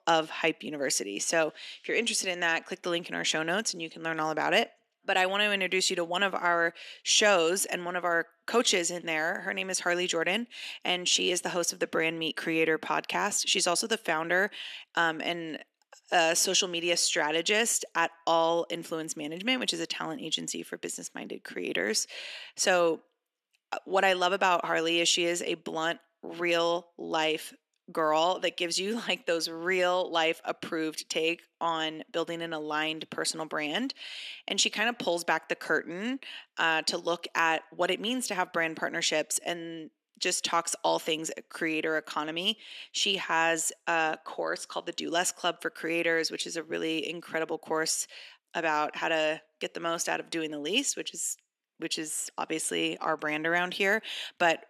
of Hype University. So if you're interested in that, click the link in our show notes and you can learn all about it. But I want to introduce you to one of our shows and one of our coaches in there. Her name is Harley Jordan, and she is the host of the Brand Meet Creator podcast. She's also the founder um, and a social media strategist at All Influence Management, which is a talent agency for business minded creators. So, what I love about Harley is she is a blunt, real life girl that gives you like those real life approved take on building an aligned personal brand. And she kind of pulls back the curtain uh, to look at what it means to have brand partnerships and. Just talks all things creator economy. She has a course called the Do Less Club for Creators, which is a really incredible course about how to get the most out of doing the least, which is which is obviously our brand around here. But